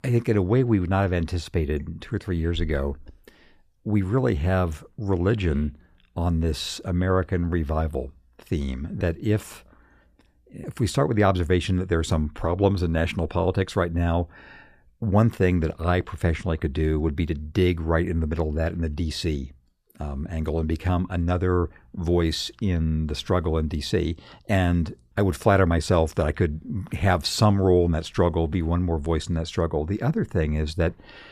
i think in a way we would not have anticipated two or three years ago we really have religion on this american revival theme that if if we start with the observation that there are some problems in national politics right now one thing that I professionally could do would be to dig right in the middle of that in the DC um, angle and become another voice in the struggle in DC. And I would flatter myself that I could have some role in that struggle, be one more voice in that struggle. The other thing is that